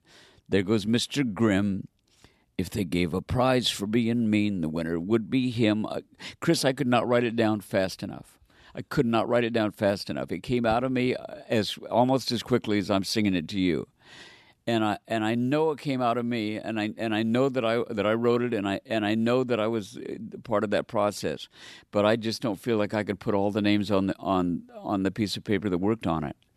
There goes Mr. Grimm. If they gave a prize for being mean, the winner would be him. Uh, Chris, I could not write it down fast enough. I could not write it down fast enough. It came out of me as almost as quickly as I'm singing it to you. And I and I know it came out of me, and I and I know that I that I wrote it, and I and I know that I was part of that process, but I just don't feel like I could put all the names on the on on the piece of paper that worked on it.